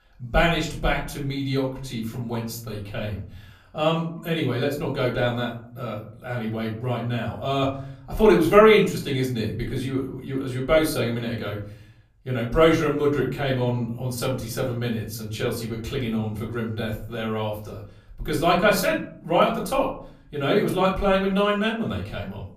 banished back to mediocrity from whence they came um anyway let's not go down that uh, alleyway right now. Uh, I thought it was very interesting, isn't it? Because you, you, as you were both saying a minute ago, you know, Brozier and Mudrick came on on 77 minutes and Chelsea were clinging on for grim death thereafter. Because, like I said, right at the top, you know, it was like playing with nine men when they came on.